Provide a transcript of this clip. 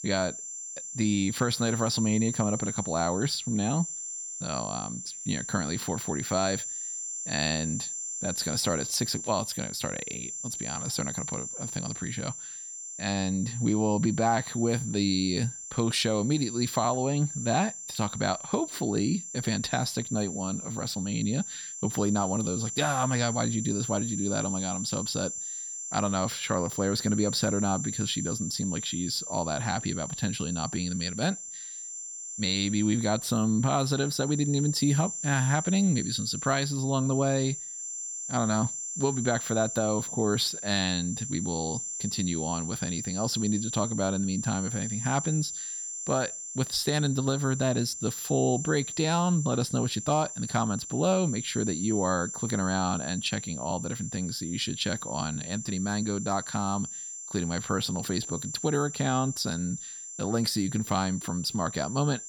We got the first night of WrestleMania coming up in a couple hours from now. So, um, it's, you know, currently 4:45, and that's going to start at six. Well, it's going to start at eight. Let's be honest; they're not going to put a, a thing on the pre-show, and we will be back with the post-show immediately following that to talk about hopefully a fantastic night one of WrestleMania. Hopefully, not one of those like, oh my god, why did you do this? Why did you do that? Oh my god, I'm so upset. I don't know if Charlotte Flair is going to be upset or not because she doesn't seem like she's all that happy about potentially not being in the main event. Maybe we've got some positives that we didn't even see ha- happening. Maybe some surprises along the way i don't know we'll be back for that though of course and we will continue on with anything else that we need to talk about in the meantime if anything happens but with stand and deliver that is the full breakdown let us know what you thought in the comments below make sure that you are clicking around and checking all the different things that you should check on anthonymangocom including my personal facebook and twitter accounts and the links that you can find from Smarcout Moment